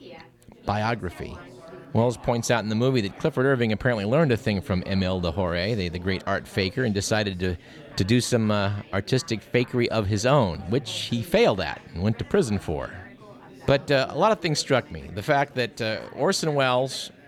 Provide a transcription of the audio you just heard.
biography. Wells points out in the movie that Clifford Irving apparently learned a thing from Emil de Chauray, the, the great art faker, and decided to to do some uh, artistic fakery of his own, which he failed at and went to prison for. But uh, a lot of things struck me: the fact that uh, Orson Welles,